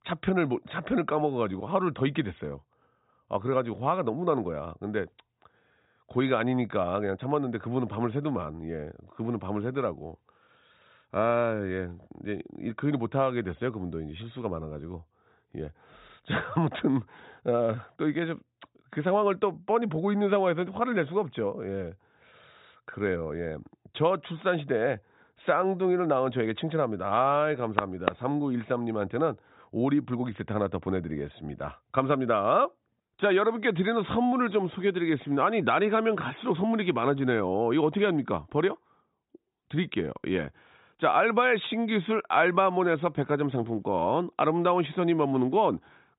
차편을 차편을 까먹어 가지고 하루를 더 있게 됐어요. 아 그래가지고 화가 너무 나는 거야. 근데 고의가 아니니까 그냥 참았는데 그분은 밤을 새도만. 예. 그분은 밤을 새더라고. 아 예. 그 일을 못하게 됐어요. 그분도 이제 실수가 많아가지고. 예. 자 아무튼 아, 또 이게 좀. 그 상황을 또 뻔히 보고 있는 상황에서 화를 낼 수가 없죠. 예. 그래요. 예. 저 출산 시대 에 쌍둥이를 낳은 저에게 칭찬합니다. 아, 감사합니다. 3913님한테는 오리 불고기 세트 하나 더 보내 드리겠습니다. 감사합니다. 자, 여러분께 드리는 선물을 좀 소개해 드리겠습니다. 아니, 날이 가면 갈수록 선물이게 많아지네요. 이거 어떻게 합니까? 버려? 드릴게요. 예. 자, 알바의 신기술 알바몬에서 백화점 상품권, 아름다운 시선이 머무는 건